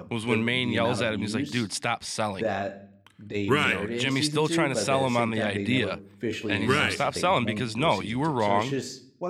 was when Maine yells at him. He's like, "Dude, stop selling." right you know jimmy's still trying to sell him on the idea and he's right. like stop selling because no you were wrong